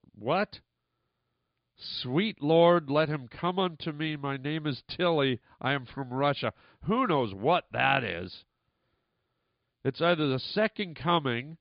what? Sweet Lord, let him come unto me. My name is Tilly. I am from Russia. Who knows what that is? It's either the Second Coming,